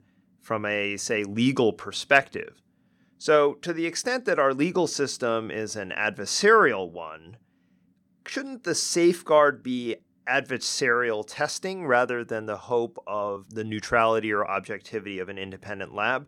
from a, say, legal perspective. So, to the extent that our legal system is an adversarial one, shouldn't the safeguard be Adversarial testing rather than the hope of the neutrality or objectivity of an independent lab.